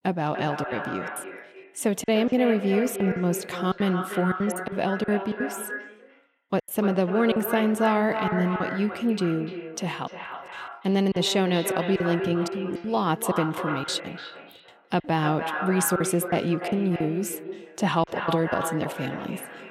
about elder abuse. So, today I'm going to review some of the most common forms of elder abuse, what some of the warning signs are, and then what you can do to help. And then in the show notes, I'll be linking to lots of information about resources that you can use to help older adults and their families